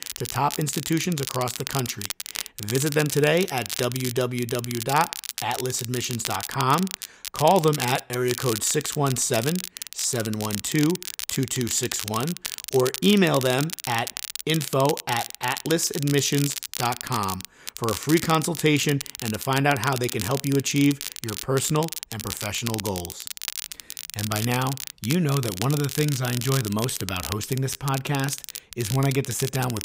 to top institutions across the country. Visit them today at www.atlasadmissions.com. Call them at area code 617 712 2261 or email them at info at atlasadmissions.com for a free consultation and to find out how they can help you achieve your personal and professional goals. And by now, you know that one of the things I enjoy the most about hosting this podcast is when I get to sit down